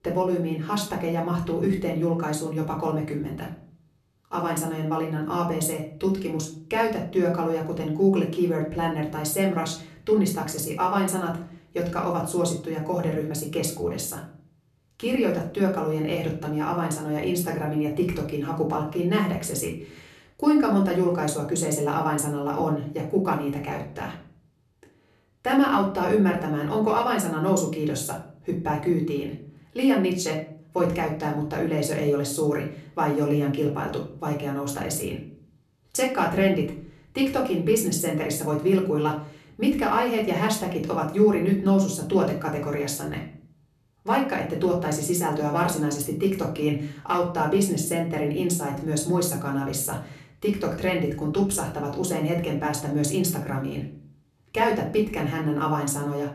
volyymiin, hashtageja mahtuu yhteen julkaisuun jopa 30. Avainsanojen valinnan ABC-tutkimus Käytä työkaluja kuten Google Keyword Planner tai SEMrush tunnistaaksesi avainsanat, jotka ovat suosittuja kohderyhmäsi keskuudessa. Kirjoita työkalujen ehdottamia avainsanoja Instagramin ja TikTokin hakupalkkiin nähdäksesi, kuinka monta julkaisua kyseisellä avainsanalla on ja kuka niitä käyttää. Tämä auttaa ymmärtämään, onko avainsana nousukiidossa, hyppää kyytiin. Liian Nietzsche, voit käyttää, mutta yleisö ei ole suuri, vai jo liian kilpailtu, vaikea nousta esiin. Tsekkaa trendit. TikTokin Business Centerissä voit vilkuilla, mitkä aiheet ja hashtagit ovat juuri nyt nousussa tuotekategoriassanne. Vaikka ette tuottaisi sisältöä varsinaisesti TikTokiin, auttaa Business Centerin insight myös muissa kanavissa. TikTok-trendit kun tupsahtavat usein hetken päästä myös Instagramiin. Käytä pitkän hännän avainsanoja